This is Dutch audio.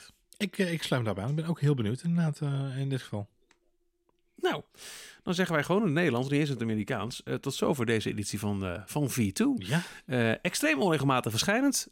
Ik, uh, ik sluit me daarbij aan. Ik ben ook heel benieuwd inderdaad, uh, in dit geval. Nou, dan zeggen wij gewoon in het Nederlands... en in het Amerikaans... Uh, tot zover deze editie van, uh, van V2. Ja? Uh, extreem onregelmatig verschijnend.